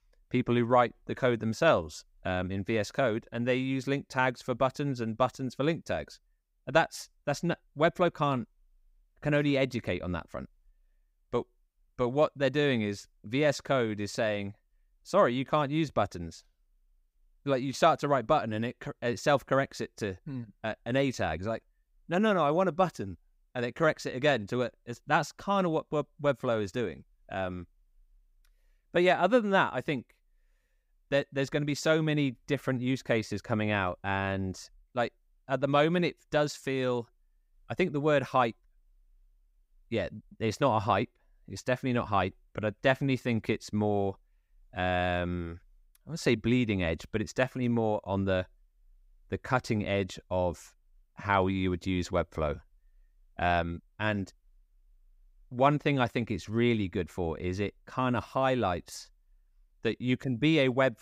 people who write the code themselves um, in VS Code, and they use link tags for buttons and buttons for link tags. That's that's not webflow can't can only educate on that front, but but what they're doing is VS Code is saying, Sorry, you can't use buttons. Like, you start to write button and it cr- self corrects it to hmm. a, an A tag. It's like, No, no, no, I want a button and it corrects it again. To it, that's kind of what webflow is doing. Um, but yeah, other than that, I think that there's going to be so many different use cases coming out and. At the moment, it does feel. I think the word hype. Yeah, it's not a hype. It's definitely not hype. But I definitely think it's more. um, I would say bleeding edge, but it's definitely more on the the cutting edge of how you would use Webflow. Um, And one thing I think it's really good for is it kind of highlights that you can be a